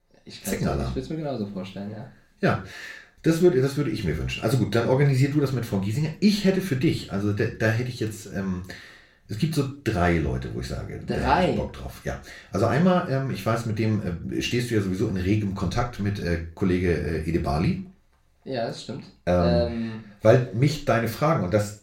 Ich, ich würde es mir genauso vorstellen, ja. Ja, das würde, das würde ich mir wünschen. Also gut, dann organisierst du das mit Frau Giesinger. Ich hätte für dich, also da, da hätte ich jetzt, ähm, es gibt so drei Leute, wo ich sage, drei. da hätte ich Bock drauf. Ja. Also einmal, ähm, ich weiß, mit dem äh, stehst du ja sowieso in regem Kontakt mit äh, Kollege äh, Edebali. Ja, das stimmt. Ähm, ähm. Weil mich deine Fragen, und das